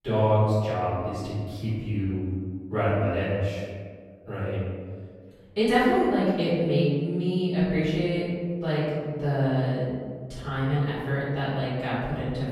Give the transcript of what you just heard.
dog's job is to keep you right on that edge right it definitely like it made me appreciate like the time and effort that like got put into